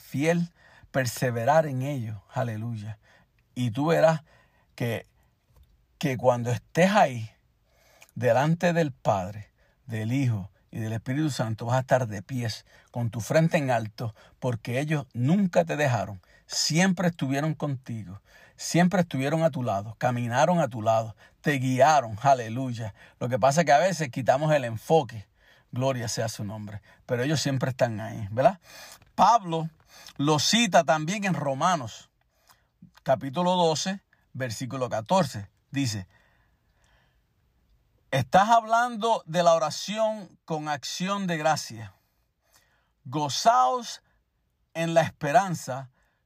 fiel. Perseverar en ello. Aleluya. Y tú verás que, que cuando estés ahí. Delante del Padre. Del Hijo. Y del Espíritu Santo vas a estar de pies, con tu frente en alto, porque ellos nunca te dejaron, siempre estuvieron contigo, siempre estuvieron a tu lado, caminaron a tu lado, te guiaron, aleluya. Lo que pasa es que a veces quitamos el enfoque, gloria sea su nombre, pero ellos siempre están ahí, ¿verdad? Pablo lo cita también en Romanos, capítulo 12, versículo 14, dice. Estás hablando de la oración con acción de gracia. Gozaos en la esperanza,